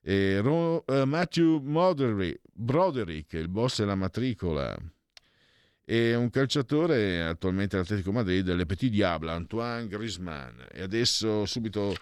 E Ro- uh, Matthew Modery, Broderick, il boss della matricola, è un calciatore attualmente all'Atletico Madrid. Le Petit Diablo Antoine Grisman. E adesso subito.